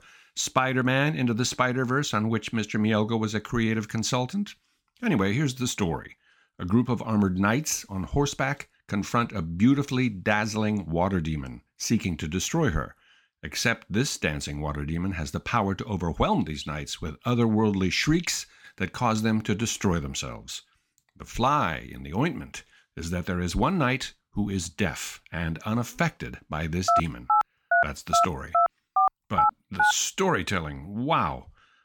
Spider Man Into the Spider Verse, on which Mr. Mielgo was a creative consultant. Anyway, here's the story. A group of armored knights on horseback confront a beautifully dazzling water demon, seeking to destroy her. Except this dancing water demon has the power to overwhelm these knights with otherworldly shrieks that cause them to destroy themselves. The fly in the ointment is that there is one knight who is deaf and unaffected by this demon. That's the story. But the storytelling, wow!